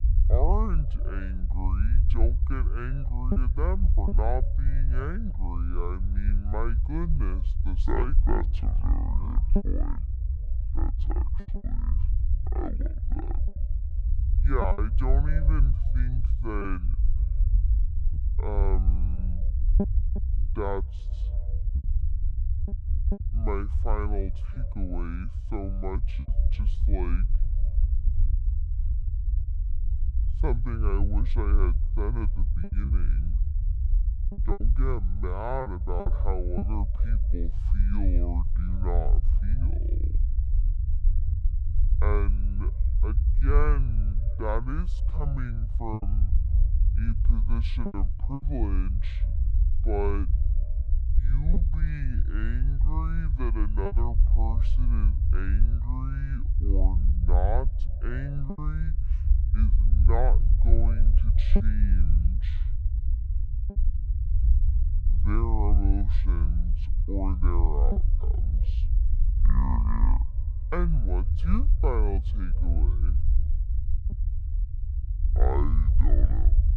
aren't angry, don't get angry at them for not being angry. I mean, my goodness, the that, that's a goodness. very good point. That's actually, I love that. Yeah, I don't even think that. Um, that's my final takeaway. So much is just like something I wish I had said at the beginning. Don't get mad about how other people feel or do not feel. And again, that is coming from a position of privilege, but. You being angry that another person is angry or not angry is not going to change their emotions or their outcomes. Here, here. And what's your final takeaway? I don't know.